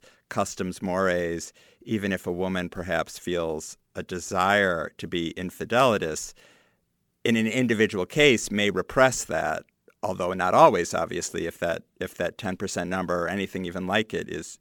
customs, mores, even if a woman perhaps feels a desire to be infidelitous, in an individual case may repress that. Although not always, obviously, if that if that ten percent number or anything even like it is,